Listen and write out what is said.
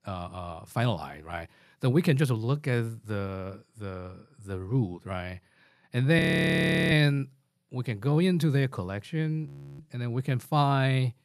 uh, finalized right then so we can just look at the the the route right and then we can go into their collection and then we can find uh,